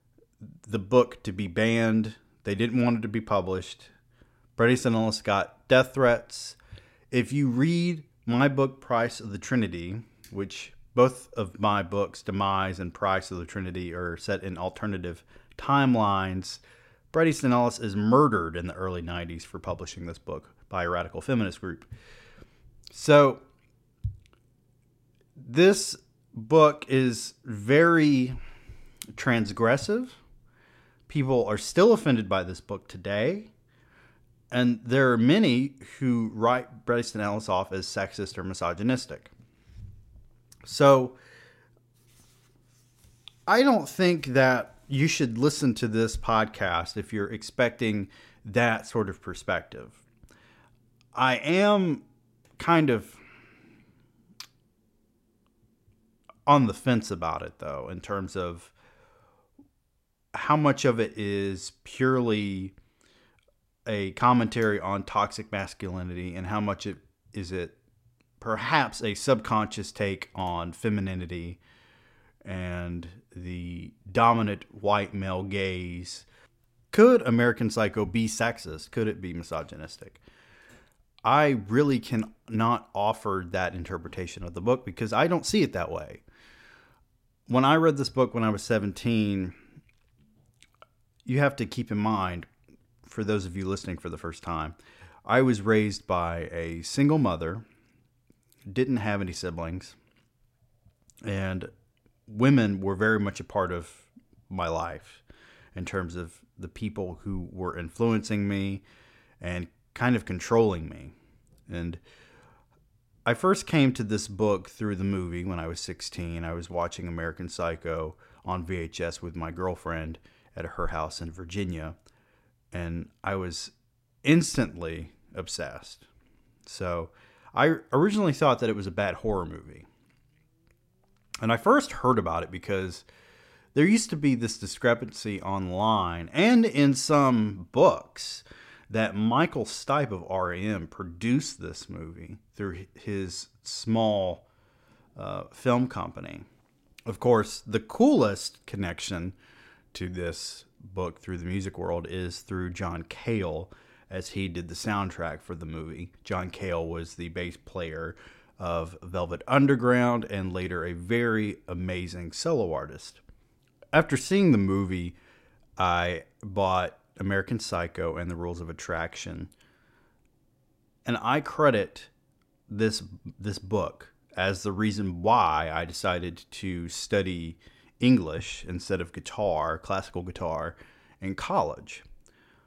the book to be banned. They didn't want it to be published. Brady Sinellis got death threats. If you read my book, Price of the Trinity, which both of my books, Demise and Price of the Trinity, are set in alternative timelines, Brady Sinellis is murdered in the early 90s for publishing this book by a radical feminist group. So, this book is very transgressive. People are still offended by this book today. And there are many who write Easton Ellis off as sexist or misogynistic. So, I don't think that you should listen to this podcast if you're expecting that sort of perspective. I am kind of on the fence about it though in terms of how much of it is purely a commentary on toxic masculinity and how much it is it perhaps a subconscious take on femininity and the dominant white male gaze could american psycho be sexist could it be misogynistic I really cannot offer that interpretation of the book because I don't see it that way. When I read this book when I was 17, you have to keep in mind, for those of you listening for the first time, I was raised by a single mother, didn't have any siblings, and women were very much a part of my life in terms of the people who were influencing me and. Kind of controlling me. And I first came to this book through the movie when I was 16. I was watching American Psycho on VHS with my girlfriend at her house in Virginia, and I was instantly obsessed. So I originally thought that it was a bad horror movie. And I first heard about it because there used to be this discrepancy online and in some books. That Michael Stipe of RAM produced this movie through his small uh, film company. Of course, the coolest connection to this book through the music world is through John Cale, as he did the soundtrack for the movie. John Cale was the bass player of Velvet Underground and later a very amazing solo artist. After seeing the movie, I bought. American Psycho and the Rules of Attraction. And I credit this this book as the reason why I decided to study English instead of guitar, classical guitar in college.